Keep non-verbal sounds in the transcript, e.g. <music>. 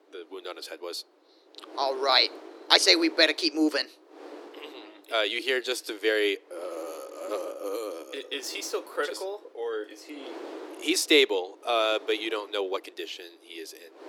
the wound on his head was. all right. i say we better keep moving. <clears throat> uh, you hear just a very. Uh, uh, uh, is he still critical? Just, or is he. he's stable, uh, but you don't know what condition he is in